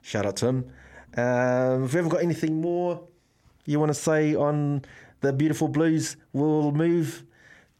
Shout out to him uh, If you've ever got Anything more You want to say On The beautiful blues We'll move